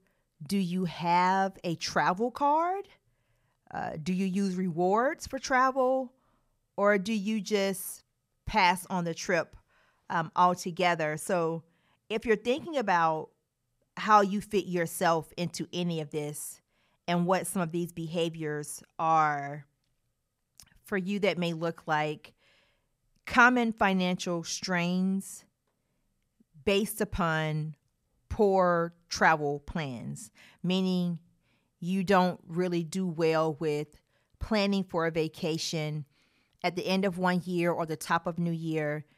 Do you have a travel card? Uh, do you use rewards for travel? Or do you just pass on the trip um, altogether? So if you're thinking about How you fit yourself into any of this, and what some of these behaviors are for you that may look like common financial strains based upon poor travel plans, meaning you don't really do well with planning for a vacation at the end of one year or the top of new year.